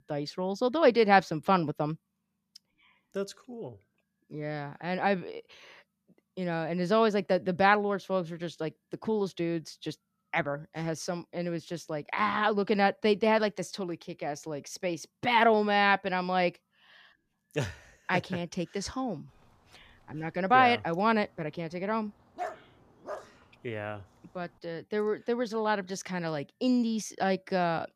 dice rolls although i did have some fun with them that's cool yeah and i've you know and there's always like that the, the battlelords folks are just like the coolest dudes just ever it has some and it was just like ah looking at they, they had like this totally kick-ass like space battle map and i'm like I can't take this home. I'm not gonna buy yeah. it. I want it, but I can't take it home. Yeah. But uh, there were there was a lot of just kind of like indies, like.